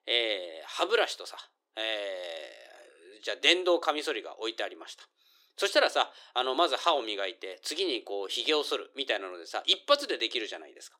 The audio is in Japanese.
えー、歯ブラシとさ、えー、じゃ電動カミソリが置いてありました。そしたらさ、あの、まず歯を磨いて、次にこう、髭を剃るみたいなのでさ、一発でできるじゃないですか